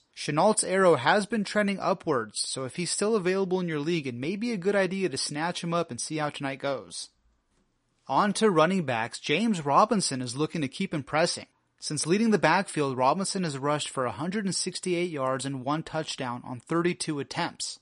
chenault's arrow has been trending upwards so if he's still available in your league it may be a good idea to snatch him up and see how tonight goes on to running backs, James Robinson is looking to keep impressing. Since leading the backfield, Robinson has rushed for 168 yards and one touchdown on 32 attempts.